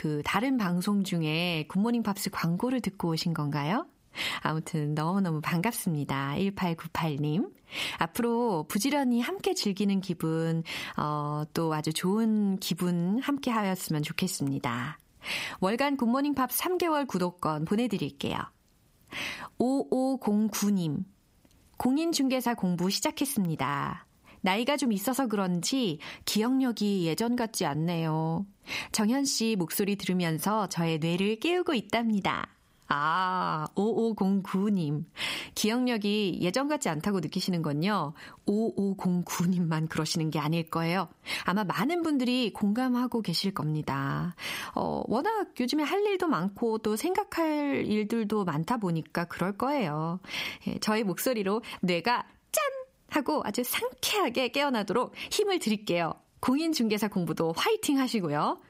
다른 방송 중에 굿모닝팝스 광고를 듣고 오신 건가요? 아무튼 너무너무 반갑습니다. 1898님. 앞으로 부지런히 함께 즐기는 기분, 어, 또 아주 좋은 기분 함께 하였으면 좋겠습니다. 월간 굿모닝팝스 3개월 구독권 보내드릴게요. 5509님, 공인중개사 공부 시작했습니다. 나이가 좀 있어서 그런지 기억력이 예전 같지 않네요. 정현 씨 목소리 들으면서 저의 뇌를 깨우고 있답니다. 아, 5509님, 기억력이 예전 같지 않다고 느끼시는 건요. 5509님만 그러시는 게 아닐 거예요. 아마 많은 분들이 공감하고 계실 겁니다. 어, 워낙 요즘에 할 일도 많고 또 생각할 일들도 많다 보니까 그럴 거예요. 예, 저의 목소리로 뇌가 짠! 하고 아주 상쾌하게 깨어나도록 힘을 드릴게요. 공인중개사 공부도 화이팅 하시고요.